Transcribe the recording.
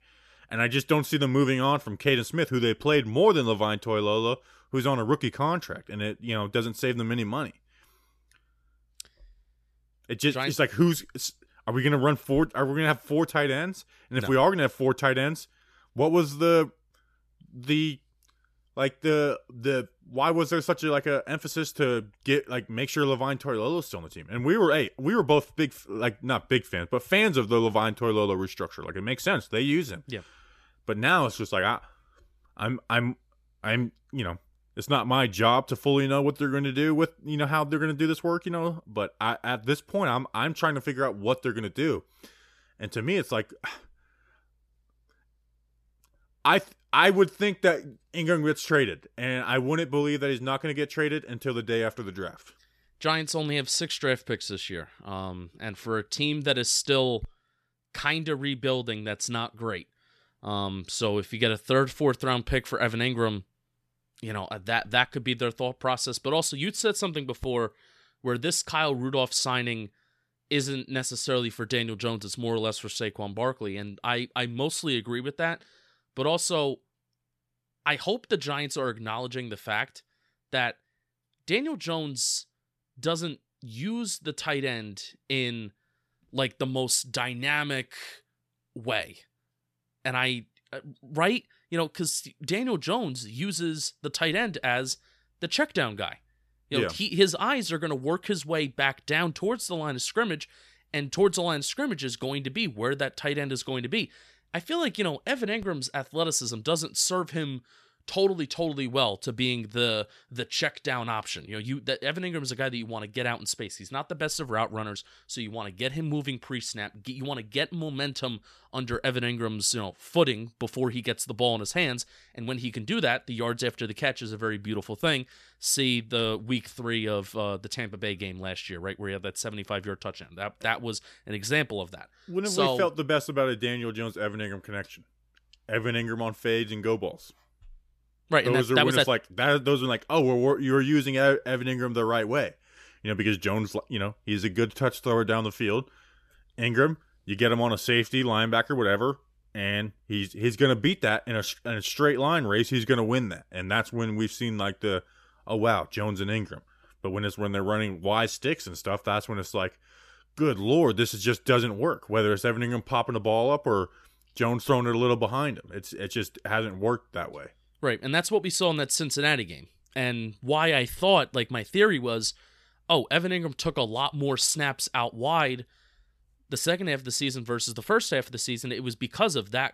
And I just don't see them moving on from Caden Smith, who they played more than Levine Toilolo, who's on a rookie contract, and it, you know, doesn't save them any money. It just Try it's and- like who's are we gonna run four are we gonna have four tight ends? And if no. we are gonna have four tight ends, what was the the like the the why was there such a like an emphasis to get like make sure Levine Toy is still on the team? And we were hey we were both big like not big fans, but fans of the Levine Toilolo restructure. Like it makes sense. They use him. Yeah. But now it's just like I I'm I'm I'm you know, it's not my job to fully know what they're gonna do with you know how they're gonna do this work, you know. But I at this point I'm I'm trying to figure out what they're gonna do. And to me it's like I th- I would think that Ingram gets traded, and I wouldn't believe that he's not going to get traded until the day after the draft. Giants only have six draft picks this year, um, and for a team that is still kind of rebuilding, that's not great. Um, so if you get a third, fourth round pick for Evan Ingram, you know that that could be their thought process. But also, you would said something before where this Kyle Rudolph signing isn't necessarily for Daniel Jones; it's more or less for Saquon Barkley, and I, I mostly agree with that. But also, I hope the Giants are acknowledging the fact that Daniel Jones doesn't use the tight end in like the most dynamic way. And I right, you know because Daniel Jones uses the tight end as the checkdown guy. You know yeah. he, his eyes are gonna work his way back down towards the line of scrimmage and towards the line of scrimmage is going to be where that tight end is going to be. I feel like, you know, Evan Ingram's athleticism doesn't serve him totally totally well to being the the check down option you know you that evan ingram is a guy that you want to get out in space he's not the best of route runners so you want to get him moving pre snap you want to get momentum under evan ingram's you know footing before he gets the ball in his hands and when he can do that the yards after the catch is a very beautiful thing see the week three of uh the tampa bay game last year right where you have that 75 yard touchdown that that was an example of that When have so, we felt the best about a daniel jones evan ingram connection evan ingram on fades and go balls Right. Those and that, are that when was that- like that, those are like oh we you're using e- Evan Ingram the right way, you know because Jones you know he's a good touch thrower down the field, Ingram you get him on a safety linebacker whatever and he's he's gonna beat that in a, in a straight line race he's gonna win that and that's when we've seen like the oh wow Jones and Ingram but when it's when they're running wide sticks and stuff that's when it's like good lord this is just doesn't work whether it's Evan Ingram popping the ball up or Jones throwing it a little behind him it's it just hasn't worked that way. Right, and that's what we saw in that Cincinnati game, and why I thought, like my theory was, oh, Evan Ingram took a lot more snaps out wide the second half of the season versus the first half of the season. It was because of that